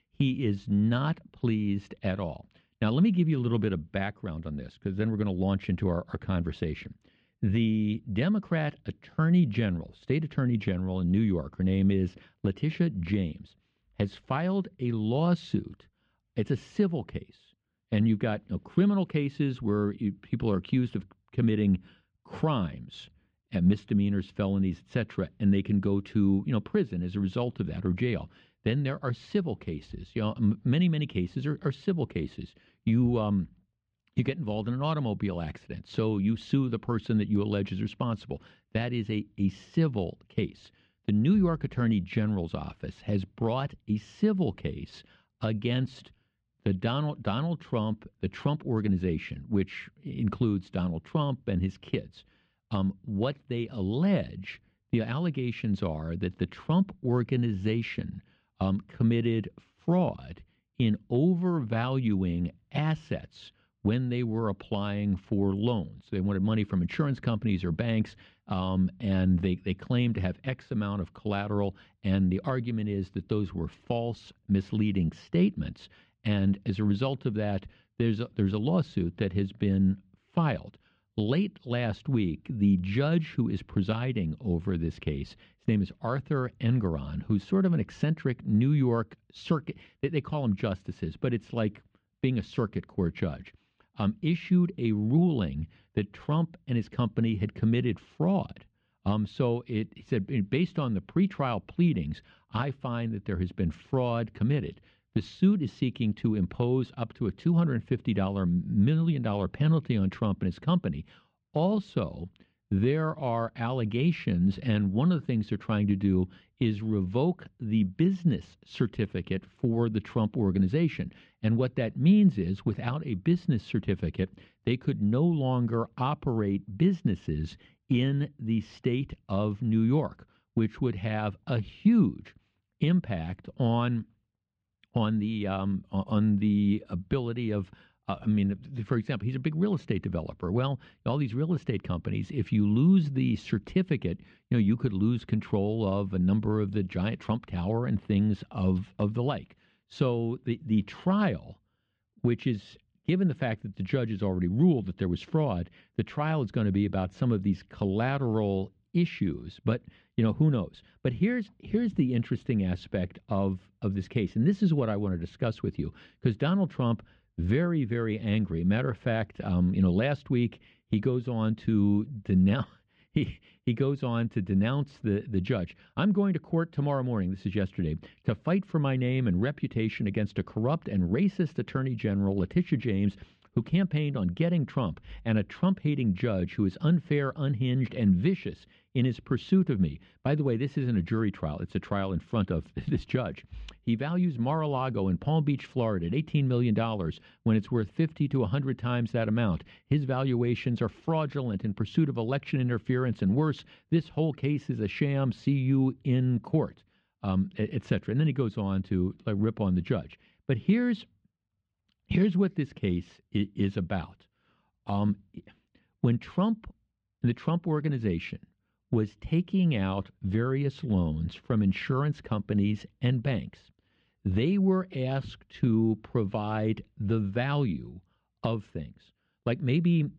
he is not pleased at all. Now, let me give you a little bit of background on this because then we're going to launch into our, our conversation. The Democrat Attorney General, State Attorney General in New York, her name is Letitia James, has filed a lawsuit. It's a civil case, and you've got you know, criminal cases where you, people are accused of committing crimes. Have misdemeanors, felonies, et cetera, and they can go to you know, prison as a result of that or jail. Then there are civil cases. You know, m- many many cases are, are civil cases. You um, you get involved in an automobile accident, so you sue the person that you allege is responsible. That is a a civil case. The New York Attorney General's Office has brought a civil case against the Donald Donald Trump, the Trump Organization, which includes Donald Trump and his kids. Um, what they allege, the allegations are that the Trump Organization um, committed fraud in overvaluing assets when they were applying for loans. They wanted money from insurance companies or banks, um, and they they claim to have X amount of collateral. And the argument is that those were false, misleading statements. And as a result of that, there's a, there's a lawsuit that has been filed. Late last week, the judge who is presiding over this case, his name is Arthur Engoron, who's sort of an eccentric New York circuit. They call him justices, but it's like being a circuit court judge. Um, issued a ruling that Trump and his company had committed fraud. Um, so it he said, based on the pretrial pleadings, I find that there has been fraud committed. The suit is seeking to impose up to a $250 million penalty on Trump and his company. Also, there are allegations, and one of the things they're trying to do is revoke the business certificate for the Trump organization. And what that means is without a business certificate, they could no longer operate businesses in the state of New York, which would have a huge impact on. On the um, on the ability of uh, I mean for example he's a big real estate developer well all these real estate companies if you lose the certificate you know you could lose control of a number of the giant Trump Tower and things of of the like so the the trial which is given the fact that the judge has already ruled that there was fraud, the trial is going to be about some of these collateral, Issues, but you know who knows. But here's here's the interesting aspect of of this case, and this is what I want to discuss with you. Because Donald Trump, very very angry. Matter of fact, um, you know, last week he goes on to denounce he, he goes on to denounce the the judge. I'm going to court tomorrow morning. This is yesterday to fight for my name and reputation against a corrupt and racist Attorney General, Letitia James, who campaigned on getting Trump, and a Trump hating judge who is unfair, unhinged, and vicious. In his pursuit of me by the way, this isn't a jury trial. it's a trial in front of this judge. He values Mar-a-Lago in Palm Beach, Florida at 18 million dollars when it's worth 50 to 100 times that amount. His valuations are fraudulent in pursuit of election interference and worse, this whole case is a sham see you in court, um, et cetera. And then he goes on to like, rip on the judge. But here's, here's what this case is about. Um, when Trump the Trump organization was taking out various loans from insurance companies and banks. They were asked to provide the value of things. Like maybe,